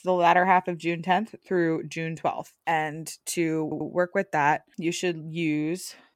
the latter half of june 10th through june 12th and to work with that you should use